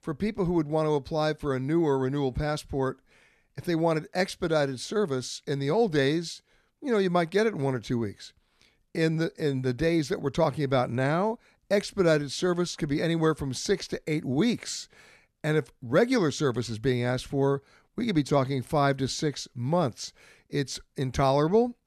For people who would want to apply for a new or a renewal passport, if they wanted expedited service in the old days, you know, you might get it in one or two weeks. In the in the days that we're talking about now, expedited service could be anywhere from six to eight weeks. And if regular service is being asked for, we could be talking five to six months. It's intolerable.